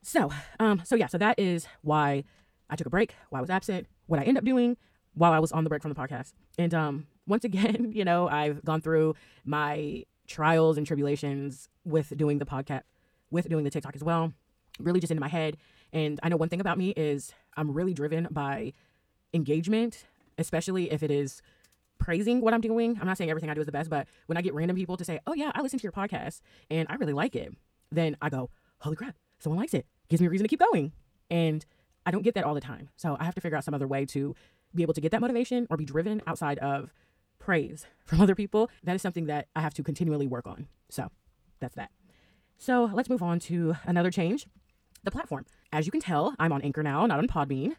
So, um, so yeah, so that is why I took a break. Why I was absent. What I end up doing. While I was on the break from the podcast. And um, once again, you know, I've gone through my trials and tribulations with doing the podcast, with doing the TikTok as well, really just into my head. And I know one thing about me is I'm really driven by engagement, especially if it is. Praising what I'm doing. I'm not saying everything I do is the best, but when I get random people to say, Oh, yeah, I listen to your podcast and I really like it, then I go, Holy crap, someone likes it. Gives me a reason to keep going. And I don't get that all the time. So I have to figure out some other way to be able to get that motivation or be driven outside of praise. From other people. That is something that I have to continually work on. So that's that. So let's move on to another change the platform. As you can tell, I'm on Anchor now, not on Podbean.